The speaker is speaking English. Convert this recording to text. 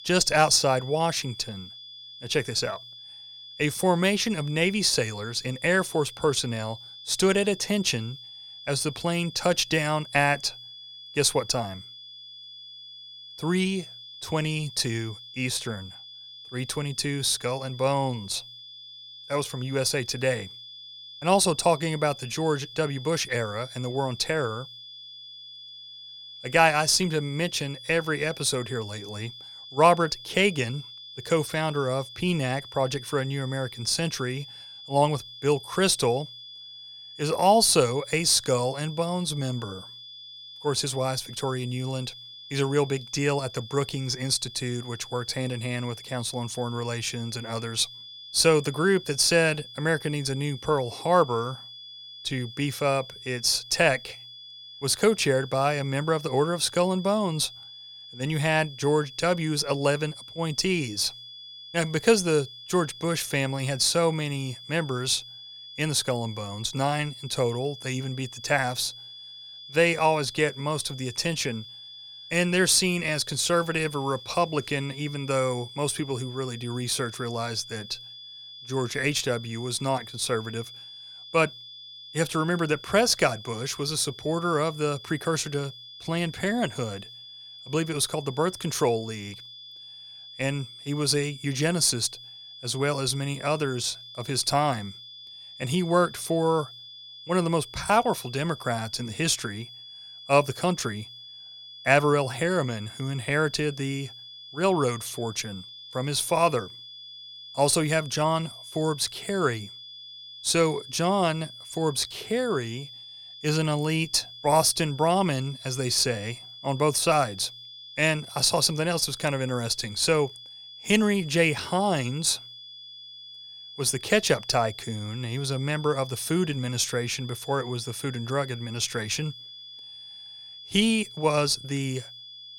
just outside washington now check this out a formation of navy sailors and air force personnel stood at attention as the plane touched down at guess what time three twenty two eastern three twenty two skull and bones that was from usa today and also talking about the george w bush era and the war on terror a guy I seem to mention every episode here lately, Robert Kagan, the co founder of PNAC, Project for a New American Century, along with Bill Kristol, is also a skull and bones member. Of course, his wife's Victoria Newland. He's a real big deal at the Brookings Institute, which works hand in hand with the Council on Foreign Relations and others. So, the group that said America needs a new Pearl Harbor to beef up its tech was co-chaired by a member of the order of skull and bones and then you had george w's 11 appointees now because the george bush family had so many members in the skull and bones nine in total they even beat the tafts they always get most of the attention and they're seen as conservative or republican even though most people who really do research realize that george h.w was not conservative but you have to remember that Prescott Bush was a supporter of the precursor to planned parenthood I believe it was called the Birth Control League and he was a eugenicist as well as many others of his time and he worked for one of the most powerful democrats in the history of the country Averell Harriman who inherited the railroad fortune from his father also you have John Forbes Carey so John Forbes Carey is an elite Boston Brahmin, as they say, on both sides. And I saw something else that was kind of interesting. So, Henry J. Hines was the ketchup tycoon. He was a member of the Food Administration before it was the Food and Drug Administration. He was the